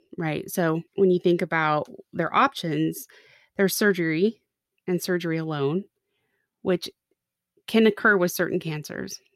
right? So when you think about their options, their surgery and surgery alone, which can occur with certain cancers,